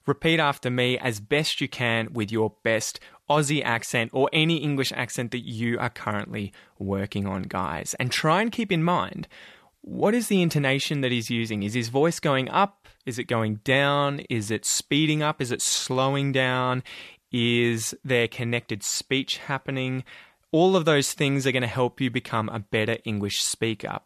Repeat after me as best you can with your best Aussie accent or any English accent that you are currently working on, guys. And try and keep in mind what is the intonation that he's using? Is his voice going up? Is it going down? Is it speeding up? Is it slowing down? Is there connected speech happening? All of those things are going to help you become a better English speaker,